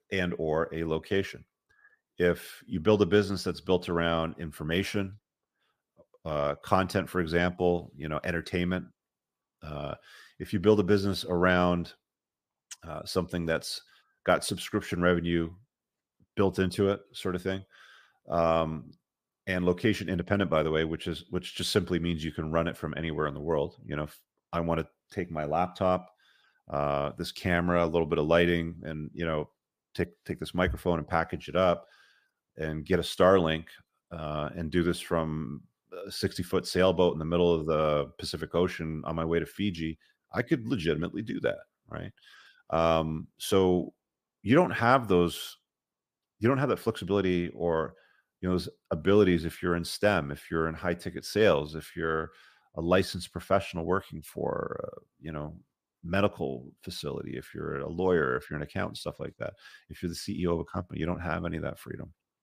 and or a location if you build a business that's built around information uh, content for example you know entertainment uh, if you build a business around uh, something that's got subscription revenue built into it sort of thing um, and location independent by the way which is which just simply means you can run it from anywhere in the world you know if i want to take my laptop uh, this camera a little bit of lighting and you know take take this microphone and package it up and get a starlink uh, and do this from a 60 foot sailboat in the middle of the pacific ocean on my way to fiji i could legitimately do that right um so you don't have those you don't have that flexibility or you know those abilities if you're in stem if you're in high ticket sales if you're a licensed professional working for a you know medical facility if you're a lawyer if you're an accountant stuff like that if you're the ceo of a company you don't have any of that freedom